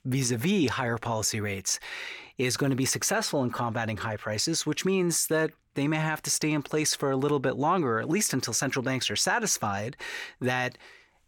vis a vis higher policy rates is going to be successful in combating high prices, which means that they may have to stay in place for a little bit longer, at least until central banks are satisfied that